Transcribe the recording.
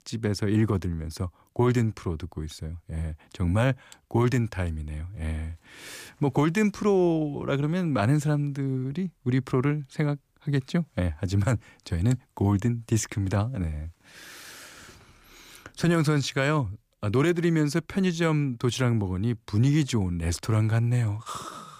읽어들면서 골든 프로 듣고 있어요. 예, 정말 골든 타임이네요. 예, 뭐, 골든 프로라 그러면 많은 사람들이 우리 프로를 생각하겠죠. 예, 하지만 저희는 골든 디스크입니다. 네, 손영선 씨가요. 노래 들으면서 편의점 도시락 먹으니 분위기 좋은 레스토랑 같네요.